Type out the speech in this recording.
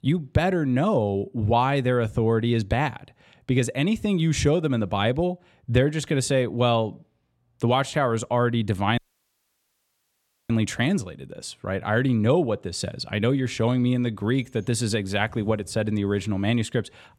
you better know why their authority is bad. Because anything you show them in the Bible, they're just going to say, well, the Watchtower has already divinely translated this, right? I already know what this says. I know you're showing me in the Greek that this is exactly what it said in the original manuscripts.